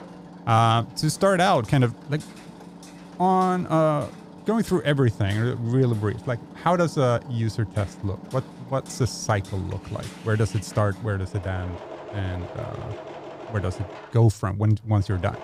to start out, kind of like on uh, going through everything really brief. Like, how does a user test look? What what's the cycle look like? Where does it start? Where does it end? And uh, where does it go from when once you're done?